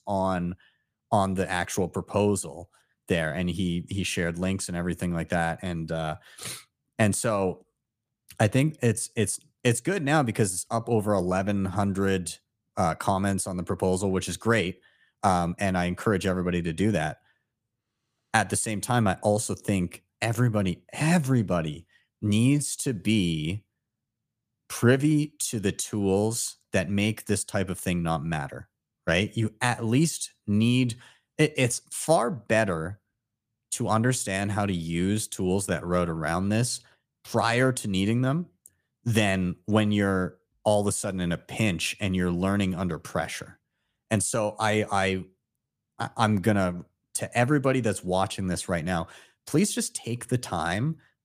on on the actual proposal there and he he shared links and everything like that and uh and so i think it's it's it's good now because it's up over 1100 uh, comments on the proposal, which is great. Um, and I encourage everybody to do that. At the same time, I also think everybody, everybody needs to be privy to the tools that make this type of thing not matter, right? You at least need, it, it's far better to understand how to use tools that wrote around this prior to needing them. Than when you're all of a sudden in a pinch and you're learning under pressure. And so I, I I'm gonna to everybody that's watching this right now, please just take the time